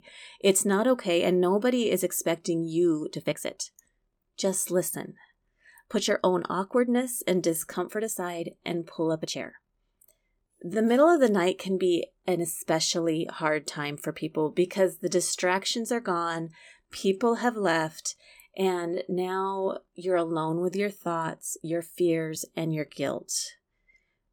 It's not okay, and nobody is expecting you to fix it. Just listen. Put your own awkwardness and discomfort aside and pull up a chair. The middle of the night can be an especially hard time for people because the distractions are gone, people have left, and now you're alone with your thoughts, your fears, and your guilt.